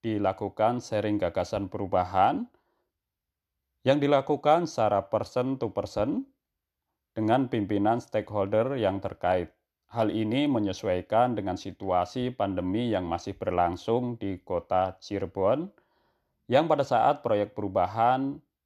dilakukan sharing gagasan perubahan yang dilakukan secara person to person dengan pimpinan stakeholder yang terkait. Hal ini menyesuaikan dengan situasi pandemi yang masih berlangsung di Kota Cirebon yang pada saat proyek perubahan